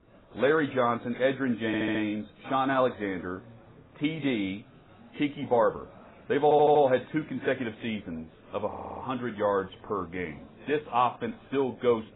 Larry Johnson, Edrin James, Sean Alexander, TD, Tiki Barber. They've all had two consecutive seasons of 100 yards per game. This offense still goes